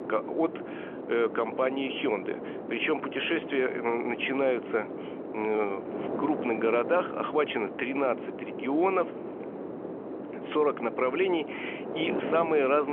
э, от э, компании Hyundai причем путешествия начинаются э, в крупных городах охвачено 13 регионов 40 направлений и самые